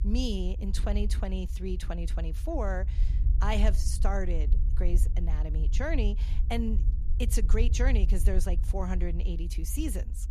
2024. I have started Grey's Anatomy journey. And it's a great journey because there's like 482 seasons.